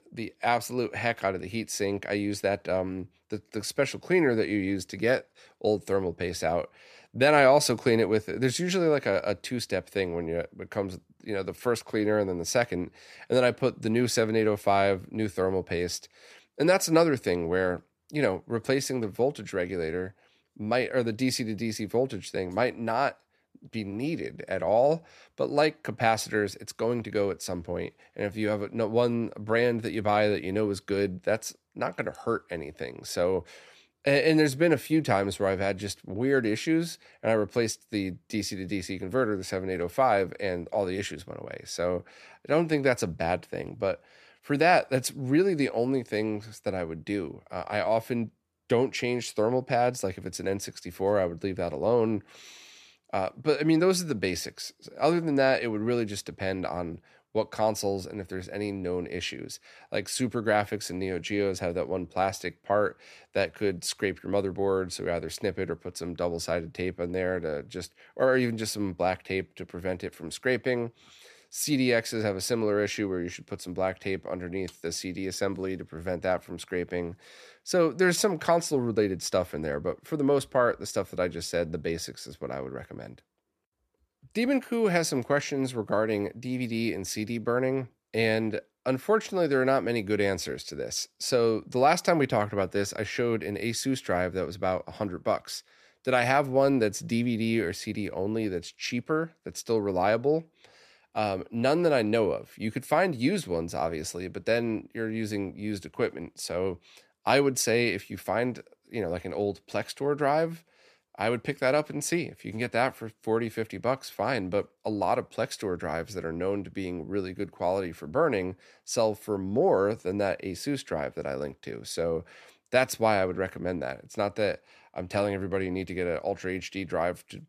the absolute heck out of the heatsink. I use that um, the, the special cleaner that you use to get old thermal paste out. Then I also clean it with. There's usually like a, a two step thing when you when it comes. You know the first cleaner and then the second. And then I put the new seven eight oh five new thermal paste. And that's another thing where you know replacing the voltage regulator might or the DC to DC voltage thing might not be needed at all but like capacitors it's going to go at some point and if you have a, no, one brand that you buy that you know is good that's not going to hurt anything so and, and there's been a few times where i've had just weird issues and i replaced the dc to dc converter the 7805 and all the issues went away so i don't think that's a bad thing but for that that's really the only things that i would do uh, i often don't change thermal pads like if it's an n64 i would leave that alone uh, but i mean those are the basics other than that it would really just depend on what consoles and if there's any known issues like super graphics and neo geos have that one plastic part that could scrape your motherboard so we either snip it or put some double-sided tape on there to just or even just some black tape to prevent it from scraping CDXs have a similar issue where you should put some black tape underneath the CD assembly to prevent that from scraping. So there's some console-related stuff in there, but for the most part, the stuff that I just said, the basics is what I would recommend. Demon Ku has some questions regarding DVD and CD burning, and unfortunately, there are not many good answers to this. So the last time we talked about this, I showed an Asus drive that was about hundred bucks. Did I have one that's DVD or CD only that's cheaper, that's still reliable? Um, none that I know of. You could find used ones, obviously, but then you're using used equipment. So I would say if you find, you know, like an old Plexdoor drive, I would pick that up and see if you can get that for 40, 50 bucks, fine. But a lot of Plexdoor drives that are known to being really good quality for burning sell for more than that Asus drive that I linked to. So that's why I would recommend that. It's not that... I'm telling everybody you need to get an Ultra HD drive to